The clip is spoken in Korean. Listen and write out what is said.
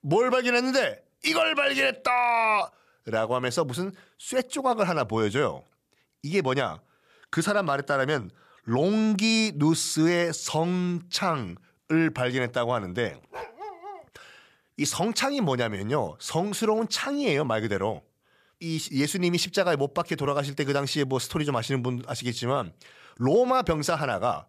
뭘 발견했는데? 이걸 발견했다! 라고 하면서 무슨 쇠조각을 하나 보여줘요. 이게 뭐냐? 그 사람 말에 따르면, 롱기 누스의 성창을 발견했다고 하는데, 이 성창이 뭐냐면요. 성스러운 창이에요, 말 그대로. 이 예수님이 십자가에 못 박혀 돌아가실 때그 당시에 뭐 스토리 좀 아시는 분 아시겠지만 로마 병사 하나가